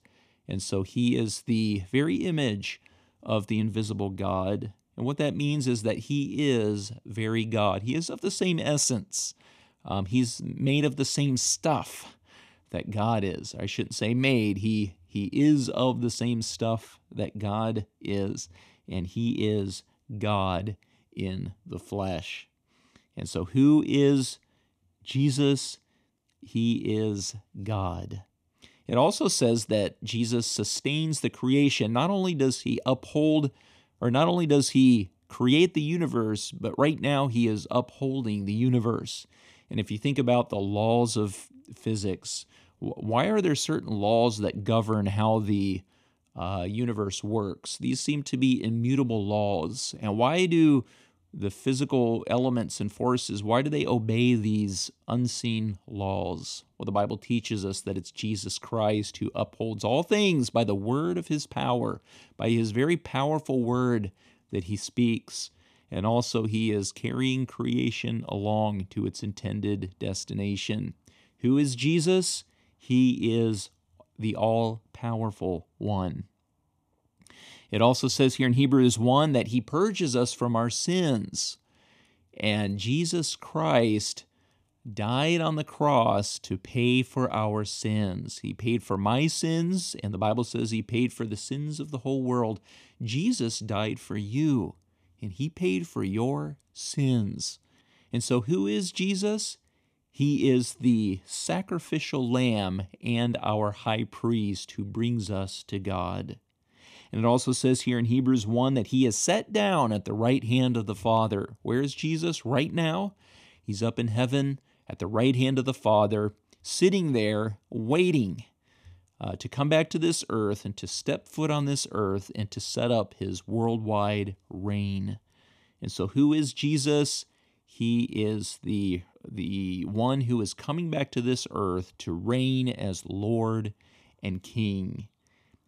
and so he is the very image of the invisible god and what that means is that he is very god he is of the same essence um, he's made of the same stuff that god is i shouldn't say made he he is of the same stuff that god is and he is god in the flesh and so who is Jesus, he is God. It also says that Jesus sustains the creation. Not only does he uphold, or not only does he create the universe, but right now he is upholding the universe. And if you think about the laws of physics, why are there certain laws that govern how the uh, universe works? These seem to be immutable laws. And why do the physical elements and forces, why do they obey these unseen laws? Well, the Bible teaches us that it's Jesus Christ who upholds all things by the word of his power, by his very powerful word that he speaks. And also, he is carrying creation along to its intended destination. Who is Jesus? He is the all powerful one. It also says here in Hebrews 1 that He purges us from our sins. And Jesus Christ died on the cross to pay for our sins. He paid for my sins, and the Bible says He paid for the sins of the whole world. Jesus died for you, and He paid for your sins. And so, who is Jesus? He is the sacrificial lamb and our high priest who brings us to God. And it also says here in Hebrews 1 that he is set down at the right hand of the Father. Where is Jesus right now? He's up in heaven at the right hand of the Father, sitting there waiting uh, to come back to this earth and to step foot on this earth and to set up his worldwide reign. And so, who is Jesus? He is the, the one who is coming back to this earth to reign as Lord and King.